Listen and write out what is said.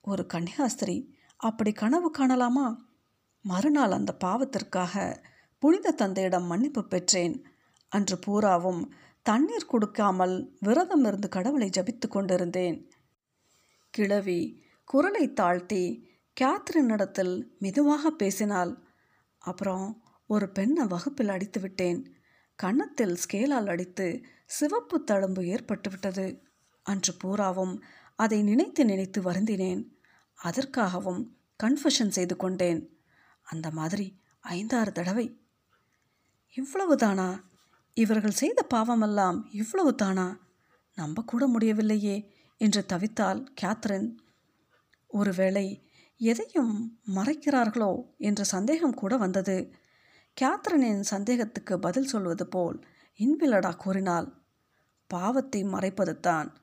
ஒரு கன்னியாஸ்திரி அப்படி கனவு காணலாமா மறுநாள் அந்த பாவத்திற்காக புனித தந்தையிடம் மன்னிப்பு பெற்றேன் அன்று பூராவும் தண்ணீர் கொடுக்காமல் இருந்து கடவுளை ஜபித்து கொண்டிருந்தேன் கிளவி குரலை தாழ்த்தி கேத்ரின் இடத்தில் மெதுவாக பேசினால் அப்புறம் ஒரு பெண்ணை வகுப்பில் அடித்து விட்டேன் கன்னத்தில் ஸ்கேலால் அடித்து சிவப்பு தழும்பு ஏற்பட்டுவிட்டது அன்று பூராவும் அதை நினைத்து நினைத்து வருந்தினேன் அதற்காகவும் கன்ஃபஷன் செய்து கொண்டேன் அந்த மாதிரி ஐந்தாறு தடவை இவ்வளவு தானா இவர்கள் செய்த பாவமெல்லாம் இவ்வளவு தானா நம்ப கூட முடியவில்லையே என்று தவித்தால் கேத்ரன் ஒருவேளை எதையும் மறைக்கிறார்களோ என்ற சந்தேகம் கூட வந்தது கேத்ரனின் சந்தேகத்துக்கு பதில் சொல்வது போல் இன்விலடா கூறினாள் பாவத்தை மறைப்பது